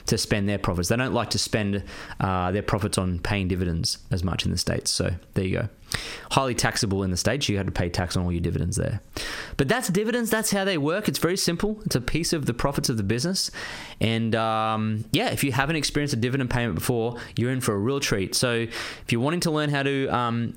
to spend their profits. They don't like to spend uh, their profits on paying dividends as much in the states. So there you go. Highly taxable in the states. You had to pay tax on all your dividends there. But that's dividends. That's how they work. It's very simple. It's a piece of the profits of the business, and um, yeah, if you haven't experienced a dividend payment before, you're in for a real treat. So, if you're wanting to learn how to um,